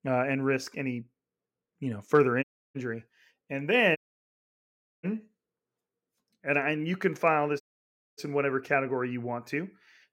uh, and risk any you know further injury and then and, and you can file this in whatever category you want to